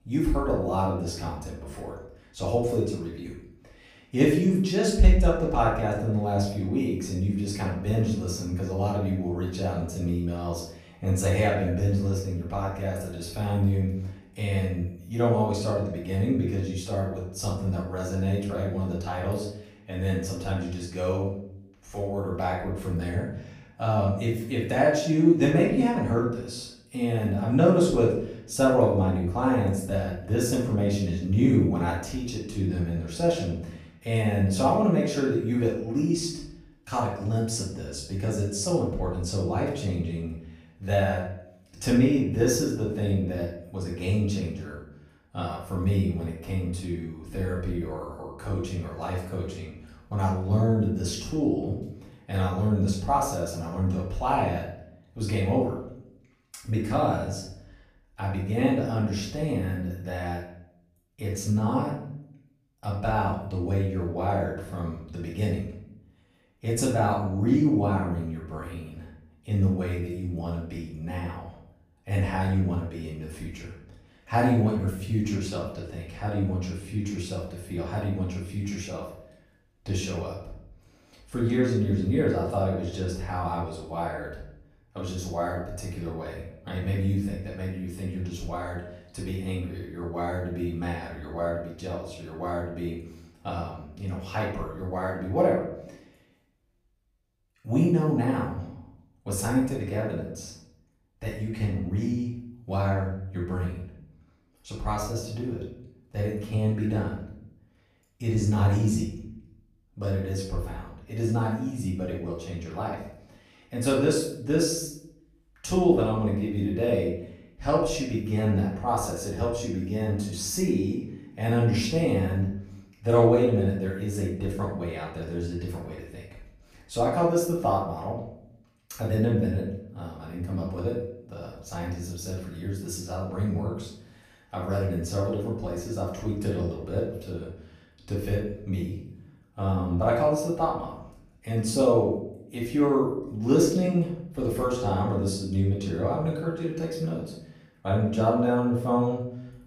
you've heard a lot of this content before. So, hopefully, it's a review if you've just picked up the podcast in the last few weeks and you've just kind of binge-listened because a lot of you will reach out and send me emails and say hey i've been binge-listening your podcast i just found you and you don't always start at the beginning because you start with something that resonates right one of the titles and then sometimes you just go forward or backward from there um, if, if that's you then maybe you haven't heard this and i've noticed with several of my new clients that this information is new when i teach it to them in their session and so, I want to make sure that you've at least caught a glimpse of this because it's so important and so life changing that to me, this is the thing that was a game changer uh, for me when it came to therapy or, or coaching or life coaching. When I learned this tool and I learned this process and I learned to apply it, it was game over because I began to understand that it's not. About the way you're wired from the beginning. It's about rewiring your brain in the way that you want to be now and how you want to be in the future. How do you want your future self to think? How do you want your future self to feel? How do you want your future self to show up? For years and years and years, I thought it was just how I was wired. I was just wired a particular way, right? Maybe you think that. Maybe you think you're just wired to be angry, or you're wired to be mad, or you're wired to be jealous, or you're wired to be, um, you know, hyper. Or you're wired to be whatever. We know now, with scientific evidence, that you can rewire your brain. There's a process to do it. That it can be done. It is not easy, but it is profound. It is not easy, but it will change your life and so this, this tool that i'm going to give you today helps you begin that process it helps you begin to see and understand that oh wait a minute there is a different way out there there's a different way to think so i call this the thought model i didn't invent it um, i didn't come up with it the scientists have said for years this is how the brain works i've read it in several different places i've tweaked it a little bit to to fit me um, but i call this the thought model and so if you're listening for the first time or this is new material, I would encourage you to take some notes. write them jot them down on your phone,